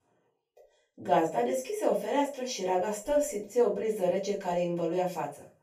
Gazda deschise o fereastră și Raga stă simțe o briză rece care îi învăluia fața.